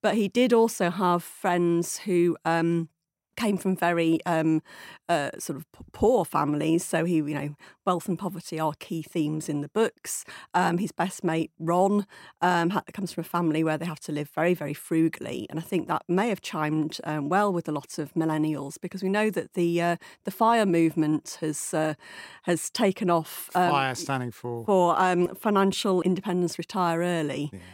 but he did also have friends who. Um Came from very um, uh, sort of p- poor families, so he, you know, wealth and poverty are key themes in the books. Um, his best mate Ron um, ha- comes from a family where they have to live very, very frugally, and I think that may have chimed um, well with a lot of millennials because we know that the uh, the FIRE movement has uh, has taken off. Um, FIRE standing for for um, financial independence retire early. Yeah.